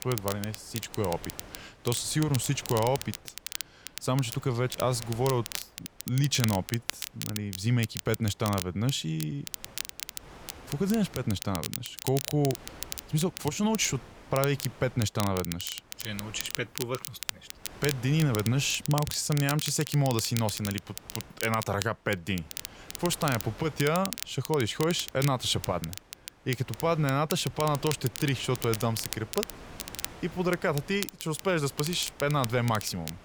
едва ли не всичко е опит. То със сигурно всичко е опит. Само че тук вече аз говоря от личен опит, нали, взимайки 5 неща наведнъж и. Какво къде вземеш 5 неща наведнъж? Колко. В смисъл, какво ще научиш от правейки пет неща наведнъж? Ще научиш пет повърхностни неща. Пет дини наведнъж, малко се съмнявам, че всеки мога да си носи нали, под, под едната ръка пет дини. Какво ще стане по пътя, ще ходиш, ходиш, едната ще падне. И като падне едната, ще паднат още три, защото е дам се крепът. И под ръката ти ще успееш да спасиш една-две максимум.